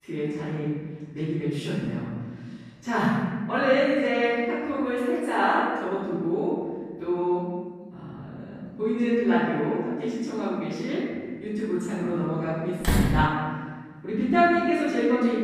자리 매김해 주셨네요. 자 얼른 이제 카톡을 살짝 접어두고 또 아, 보이는 라디오 함께 시청하고 계실 유튜브 창으로 넘어가 보겠습니다. 우리 비타민님께서 제일 먼저